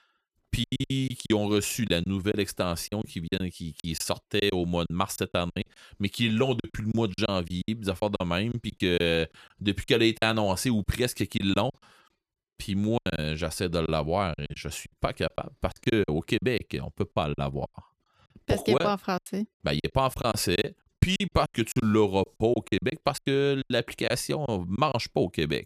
puis qui ont reçu la nouvelle extension qui, vient, qui, qui sortait au mois de mars cette année, mais qui l'ont depuis le mois de janvier, puis affaires de même, puis que depuis qu'elle a été annoncée, ou presque qu'ils l'ont, puis moi, j'essaie de l'avoir, et je ne suis pas capable, parce qu'au Québec, on ne peut pas l'avoir. Pourquoi? Parce qu'il n'est pas en français. Ben, il n'est pas en français, puis parce que tu ne l'auras pas au Québec, parce que l'application ne marche pas au